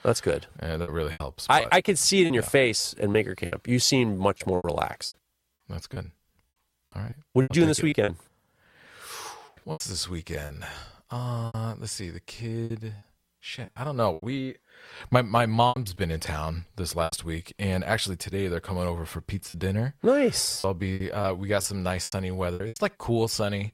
That's good, and that really helps. But, I, I can see it in yeah. your face in Maker Camp. You seem much more relaxed. That's good. All right, what are you I'll doing this you. weekend? what's this weekend uh, let's see the kid shit I don't know we my, my mom's been in town this last week and actually today they're coming over for pizza dinner nice so I'll be uh, we got some nice sunny weather it's like cool sunny